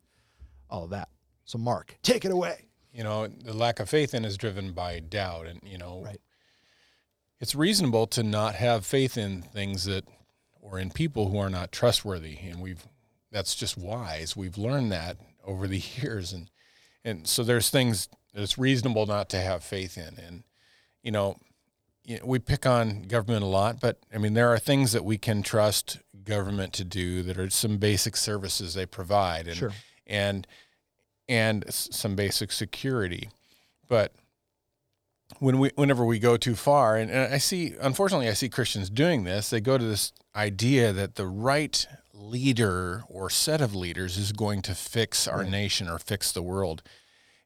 all of that. So Mark, take it away. You know, the lack of faith in is driven by doubt. And you know right. it's reasonable to not have faith in things that or in people who are not trustworthy and we've that's just wise we've learned that over the years and and so there's things that it's reasonable not to have faith in and you know, you know we pick on government a lot but i mean there are things that we can trust government to do that are some basic services they provide and sure. and and some basic security but when we whenever we go too far and i see unfortunately i see christians doing this they go to this idea that the right leader or set of leaders is going to fix our right. nation or fix the world